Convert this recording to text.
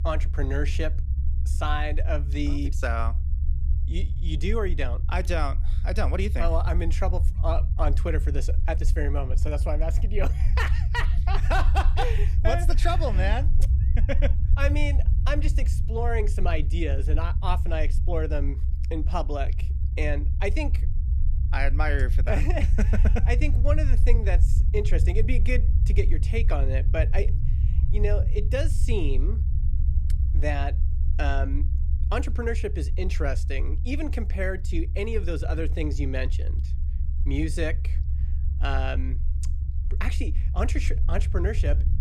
entrepreneurship side of the I think so you you do or you don't i don't i don't what do you think oh, well, i'm in trouble for, uh, on twitter for this at this very moment so that's why i'm asking you what's the trouble man I mean, I'm just exploring some ideas, and I, often I explore them in public. And I think I admire you for that. I think one of the things that's interesting. It'd be good to get your take on it, but I, you know, it does seem that um, entrepreneurship is interesting, even compared to any of those other things you mentioned, music. Um, actually entre- entrepreneurship